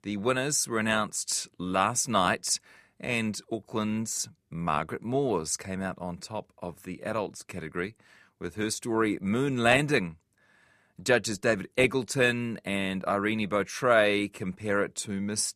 The winners were announced last night, and Auckland's Margaret Moores came out on top of the adults category with her story, Moon Landing judges david eggleton and irene botray compare it to